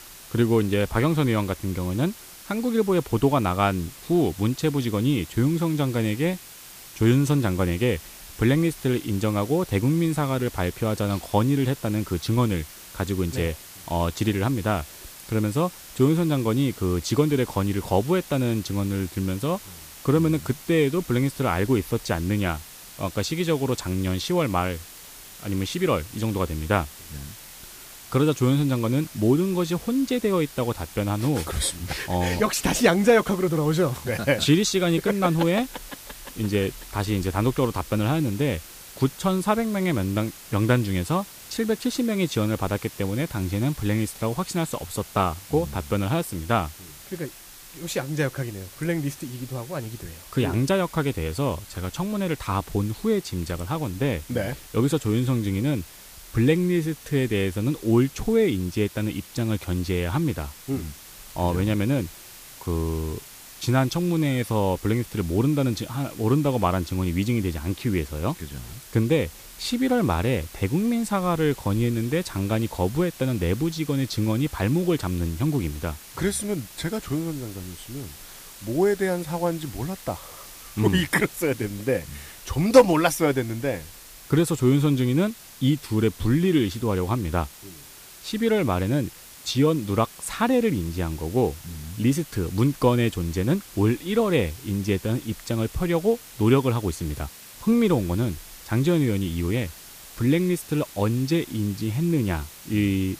그리고 이제 박영선 의원 같은 경우는 한국일보의 보도가 나간 후 문체부 직원이 조윤선 장관에게 조윤선 장관에게 블랙리스트를 인정하고 대국민 사과를 발표하자는 건의를 했다는 그 증언을 가지고 이제 네. 어, 질의를 합니다. 그러면서 조윤선 장관이 그 직원들의 건의를 거부했다는 증언을 들면서 그러면은 그때에도 블랙리스트를 알고 있었지 않느냐? 어, 그러니까 시기적으로 작년 10월 말 아니면 11월 이 정도가 됩니다. 그러자 조윤선 장관은 모든 것이 혼재되어 있다고 답변한 후 그렇습니다. 어, 역시 다시 양자 역학으로 돌아오죠. 네. 질의 시간이 끝난 후에. 이제 다시 이제 단독적으로 답변을 하였는데 9,400명의 명단, 명단 중에서 770명이 지원을 받았기 때문에 당시에는 블랙리스트라고 확신할 수 없었다고 음. 답변을 하였습니다. 음. 그러니까 역시 양자 역학이네요. 블랙리스트이기도 하고 아니기도 해요. 그 음. 양자 역학에 대해서 제가 청문회를 다본 후에 짐작을 하건데 네. 여기서 조윤성 증인은 블랙리스트에 대해서는 올 초에 인지했다는 입장을 견지해야 합니다. 음. 어왜냐면은그 그렇죠. 지난 청문회에서 블랙리스트를 모른다는 지, 모른다고 말한 증언이 위증이 되지 않기 위해서요. 그렇죠. 런데 11월 말에 대국민 사과를 건의했는데 장관이 거부했다는 내부 직원의 증언이 발목을 잡는 형국입니다. 그랬으면 제가 조윤선 장관이었으면 뭐에 대한 사과인지 몰랐다 음. 이랬어야 됐는데좀더 몰랐어야 됐는데 그래서 조윤선 증인은이 둘의 분리를 시도하려고 합니다. 11월 말에는. 지연 누락 사례를 인지한 거고, 음. 리스트, 문건의 존재는 올 1월에 인지했다는 입장을 펴려고 노력을 하고 있습니다. 흥미로운 거는 장지원 의원이 이후에 블랙리스트를 언제 인지했느냐